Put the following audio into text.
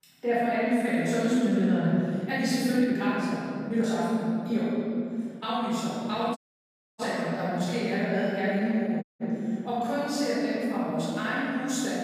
Derfor anbefaler sundhedsmyndighederne, at vi selvfølgelig begrænser nytårsaften i år. Aflyser aftaler, der måske allerede er indgået, og kun ser dem fra vores egen husstand